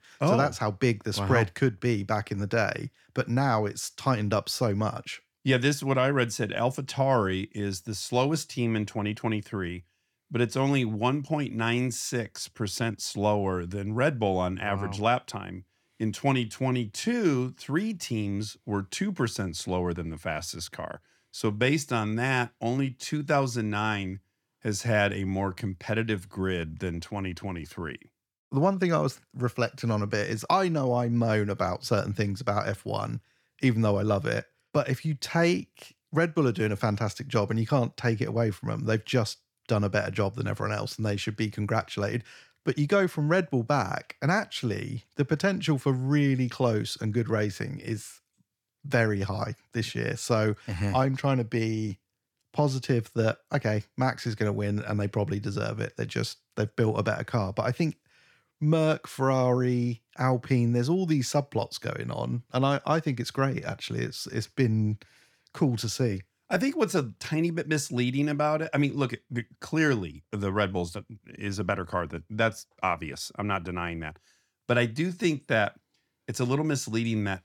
So oh. that's how big the spread wow. could be back in the day, but now it's tightened up so much. Yeah, this is what I read said AlphaTauri is the slowest team in 2023, but it's only 1.96 percent slower than Red Bull on average wow. lap time. In 2022, three teams were two percent slower than the fastest car. So based on that, only 2009 has had a more competitive grid than 2023. The one thing I was reflecting on a bit is I know I moan about certain things about F1, even though I love it. But if you take Red Bull are doing a fantastic job and you can't take it away from them, they've just done a better job than everyone else and they should be congratulated. But you go from Red Bull back and actually the potential for really close and good racing is very high this year. So Mm -hmm. I'm trying to be positive that okay Max is going to win and they probably deserve it. They just they've built a better car, but I think. Merck, Ferrari, Alpine. There's all these subplots going on, and I, I think it's great. Actually, it's it's been cool to see. I think what's a tiny bit misleading about it. I mean, look clearly, the Red Bulls done, is a better car. That that's obvious. I'm not denying that, but I do think that it's a little misleading that